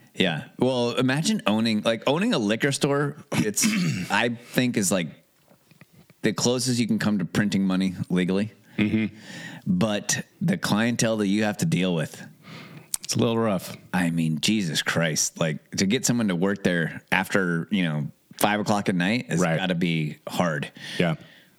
yeah, well, imagine owning like owning a liquor store. It's I think is like the closest you can come to printing money legally. Mm-hmm. But the clientele that you have to deal with. A little rough i mean jesus christ like to get someone to work there after you know five o'clock at night has right. gotta be hard yeah